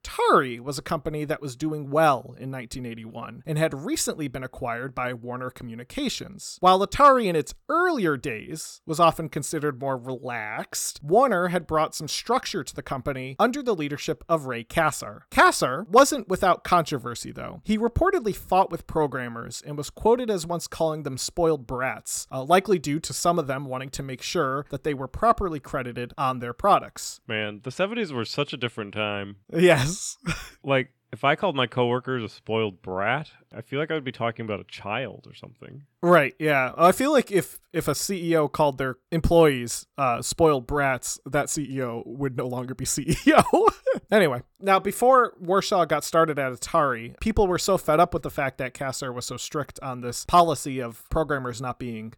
was a company that was doing well in 1981 and had recently been. Acquired by Warner Communications. While Atari in its earlier days was often considered more relaxed, Warner had brought some structure to the company under the leadership of Ray Kassar. Kassar wasn't without controversy, though. He reportedly fought with programmers and was quoted as once calling them spoiled brats, uh, likely due to some of them wanting to make sure that they were properly credited on their products. Man, the 70s were such a different time. Yes. like, if I called my coworkers a spoiled brat, I feel like I would be talking about a child or something. Right? Yeah, I feel like if if a CEO called their employees uh, spoiled brats, that CEO would no longer be CEO. anyway now before Warshaw got started at Atari people were so fed up with the fact that Caser was so strict on this policy of programmers not being